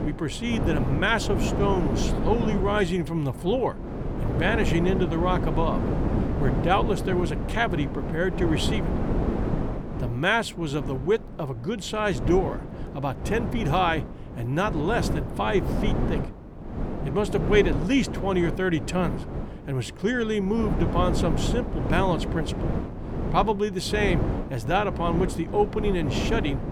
we perceived that a mass of stone was slowly rising from the floor and vanishing into the rock above, where doubtless there was a cavity prepared to receive it. The mass was of the width of a good sized door, about ten feet high, and not less than five feet thick. It must have weighed at least twenty or thirty tons, and was clearly moved upon some simple balance principle, probably the same as that upon which the opening and shutting